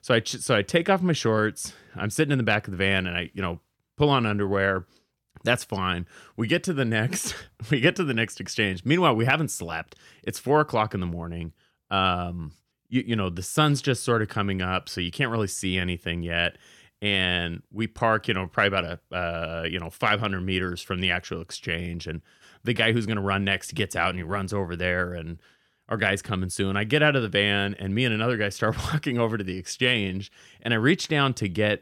So I so I take off my shorts. I'm sitting in the back of the van and I, you know, pull on underwear that's fine we get to the next we get to the next exchange meanwhile we haven't slept it's four o'clock in the morning um you, you know the sun's just sort of coming up so you can't really see anything yet and we park you know probably about a uh, you know 500 meters from the actual exchange and the guy who's going to run next gets out and he runs over there and our guy's coming soon i get out of the van and me and another guy start walking over to the exchange and i reach down to get